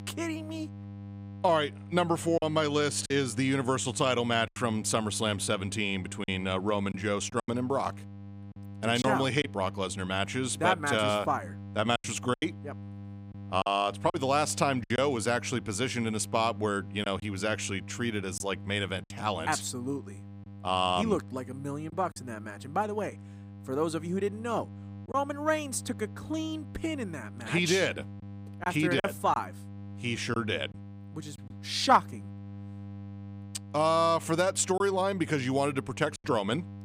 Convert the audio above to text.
kidding me? All right, number four on my list is the Universal Title match from SummerSlam 17 between uh, Roman, Joe, Stroman and Brock. And Good I shout. normally hate Brock Lesnar matches, that but that match was uh, fire. That match was great. Yep. Uh, it's probably the last time Joe was actually positioned in a spot where you know he was actually treated as like main event talent. Absolutely. Um, he looked like a million bucks in that match. And by the way, for those of you who didn't know. Roman Reigns took a clean pin in that match. He did. After he did. an F five. He sure did. Which is shocking. Uh, for that storyline, because you wanted to protect Strowman.